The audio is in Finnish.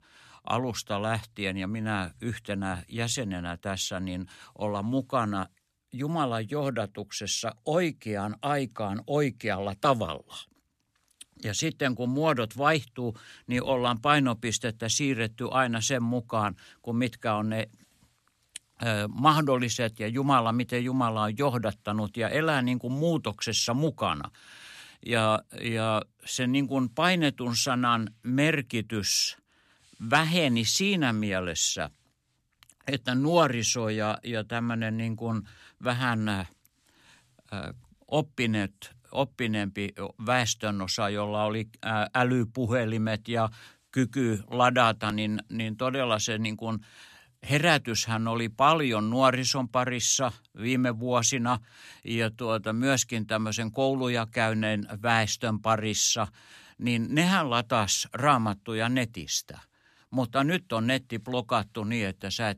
alusta lähtien ja minä yhtenä jäsenenä tässä, niin olla mukana Jumalan johdatuksessa oikeaan aikaan oikealla tavalla. Ja sitten kun muodot vaihtuu, niin ollaan painopistettä siirretty aina sen mukaan, kun mitkä on ne mahdolliset ja Jumala, miten Jumala on johdattanut ja elää niin kuin muutoksessa mukana. Ja, ja se niin kuin painetun sanan merkitys väheni siinä mielessä, että nuoriso ja, ja tämmöinen niin vähän ää, oppineet oppineempi väestön osa, jolla oli älypuhelimet ja kyky ladata, niin todella se niin kuin herätyshän oli paljon nuorison parissa viime vuosina ja tuota myöskin tämmöisen kouluja käyneen väestön parissa, niin nehän latas raamattuja netistä. Mutta nyt on netti blokattu niin, että sä